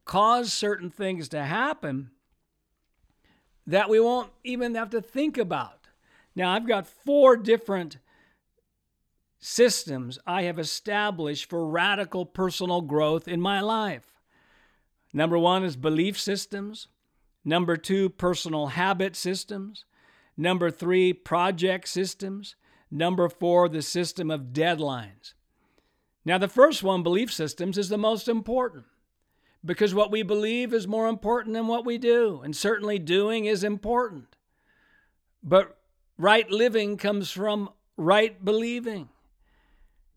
cause certain things to happen. That we won't even have to think about. Now, I've got four different systems I have established for radical personal growth in my life. Number one is belief systems. Number two, personal habit systems. Number three, project systems. Number four, the system of deadlines. Now, the first one, belief systems, is the most important because what we believe is more important than what we do and certainly doing is important but right living comes from right believing